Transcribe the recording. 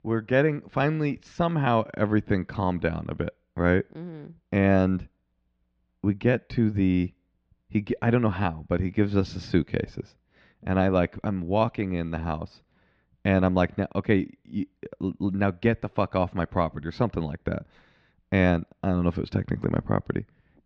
we're getting finally somehow everything calmed down a bit right mm-hmm. and we get to the he i don't know how but he gives us the suitcases and i like i'm walking in the house and i'm like okay y- now get the fuck off my property or something like that and I don't know if it was technically my property.